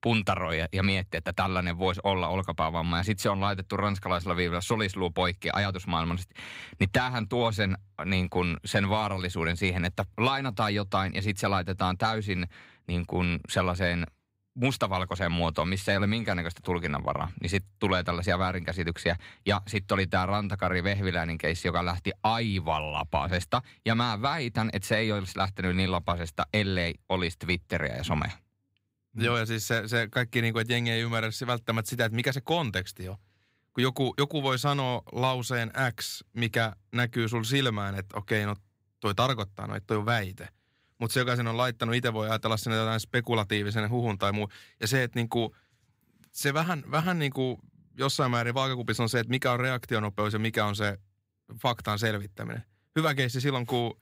puntaroja ja mietti, että tällainen voisi olla olkapäävamma. Ja sitten se on laitettu ranskalaisella viivalla solisluu poikki ajatusmaailman. Niin tähän tuo sen, niin kuin, sen vaarallisuuden siihen, että lainataan jotain ja sitten se laitetaan täysin niin kuin sellaiseen mustavalkoiseen muotoon, missä ei ole minkäännäköistä tulkinnanvaraa, niin sitten tulee tällaisia väärinkäsityksiä. Ja sitten oli tämä Rantakari Vehviläinen-keissi, joka lähti aivan lapasesta. Ja mä väitän, että se ei olisi lähtenyt niin lapasesta, ellei olisi Twitteriä ja somea. Mm. Joo, ja siis se, se kaikki, niinku, että jengi ei ymmärrä se välttämättä sitä, että mikä se konteksti on. Kun joku, joku voi sanoa lauseen X, mikä näkyy sul silmään, että okei, okay, no toi tarkoittaa, että no, toi on väite mutta se, joka sinne on laittanut, itse voi ajatella sen jotain spekulatiivisen huhun tai muu. Ja se, että niinku, se vähän, vähän niinku jossain määrin vaakakupissa on se, että mikä on reaktionopeus ja mikä on se faktaan selvittäminen. Hyvä keissi silloin, kun